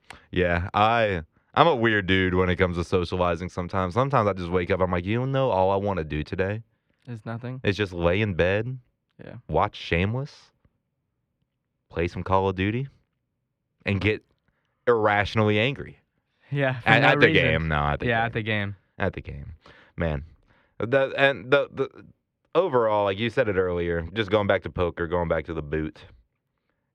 yeah, I I'm a weird dude when it comes to socializing. Sometimes, sometimes I just wake up, I'm like, you know, all I want to do today is nothing. Is just lay in bed, yeah. Watch Shameless, play some Call of Duty, and get irrationally angry. Yeah, at, at the game. No, at the yeah, game. at the game. At the game, man. The, and the. the overall like you said it earlier just going back to poker going back to the boot